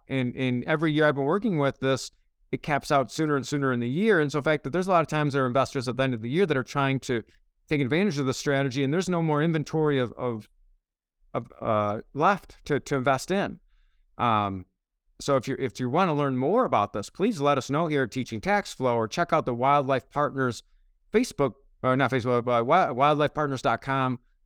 And in every year I've been working with this, it caps out sooner and sooner in the year. And so, the fact, that there's a lot of times there are investors at the end of the year that are trying to take advantage of the strategy, and there's no more inventory of. of uh, left to, to invest in. Um, so if you if you want to learn more about this, please let us know here at Teaching Tax Flow or check out the Wildlife Partners Facebook or not Facebook, but wildlifepartners.com